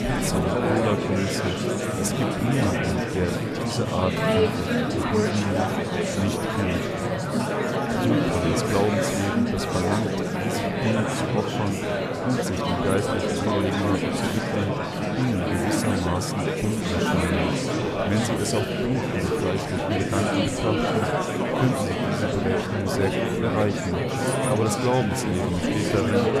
Pizza und Cola genießen? Es gibt niemanden, der diese Art von Ver- Vergnügungen nicht kennt. So kann das Glaubensleben, das verlangt, diese Dinge zu opfern und sich den geistlichen Angelegenheiten zu widmen, ihnen gewissermaßen dumm erscheinen. Wenn sie es auf Grund ihrer fleischlichen Gedanken betrachten, könnten sie diese Berechnung sehr gut erreichen, aber das Glaubensleben besteht darin,